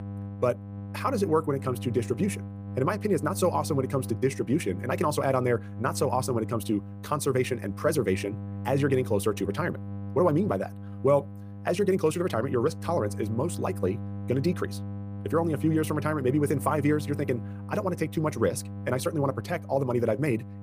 But how does it work when it comes to distribution? And in my opinion, it's not so awesome when it comes to distribution. And I can also add on there not so awesome when it comes to conservation and preservation as you're getting closer to retirement. What do I mean by that? Well, as you're getting closer to retirement, your risk tolerance is most likely going to decrease. If you're only a few years from retirement, maybe within five years, you're thinking, I don't want to take too much risk. And I certainly want to protect all the money that I've made.